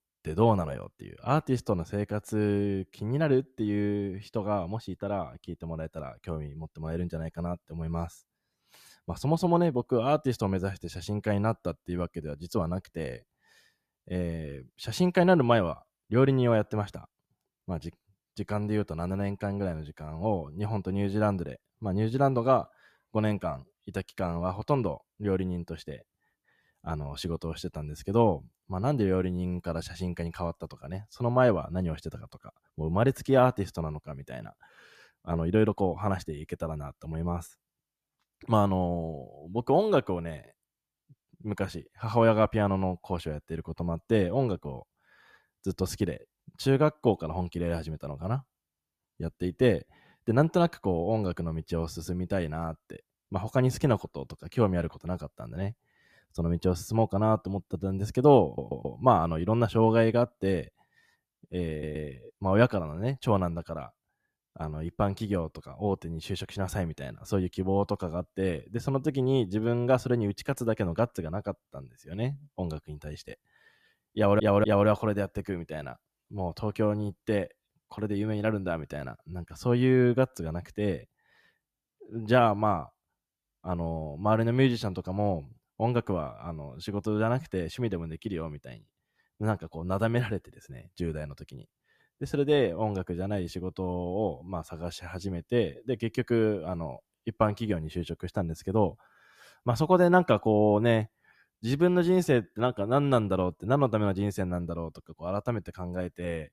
てどうなのよっていう、アーティストの生活気になるっていう人が、もしいたら聞いてもらえたら、興味持ってもらえるんじゃないかなって思います。まあ、そもそもね、僕、アーティストを目指して写真家になったっていうわけでは実はなくて、えー、写真家になる前は料理人をやってました、まあじ。時間で言うと7年間ぐらいの時間を日本とニュージーランドで、まあ、ニュージーランドが5年間いた期間はほとんど料理人としてあの仕事をしてたんですけど、まあ、なんで料理人から写真家に変わったとかね、その前は何をしてたかとか、もう生まれつきアーティストなのかみたいな、いろいろこう話していけたらなと思います。まああのー、僕音楽をね、昔、母親がピアノの講師をやっていることもあって、音楽をずっと好きで、中学校から本気でやり始めたのかなやっていて、で、なんとなくこう音楽の道を進みたいなって、まあ他に好きなこととか興味あることなかったんでね、その道を進もうかなと思ったんですけど、まああの、いろんな障害があって、えー、まあ親からのね、長男だから、あの一般企業とか大手に就職しなさいみたいなそういう希望とかがあってでその時に自分がそれに打ち勝つだけのガッツがなかったんですよね音楽に対していや俺はこれでやってくみたいなもう東京に行ってこれで夢になるんだみたいな,なんかそういうガッツがなくてじゃあまああの周りのミュージシャンとかも音楽はあの仕事じゃなくて趣味でもできるよみたいにな,んかこうなだめられてですね10代の時に。それで音楽じゃない仕事を探し始めて、で、結局、あの、一般企業に就職したんですけど、まあ、そこでなんかこうね、自分の人生ってなんか何なんだろうって、何のための人生なんだろうとか、改めて考えて、